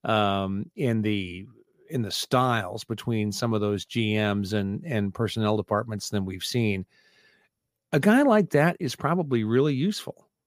in the in the styles between some of those gms and and personnel departments than we've seen a guy like that is probably really useful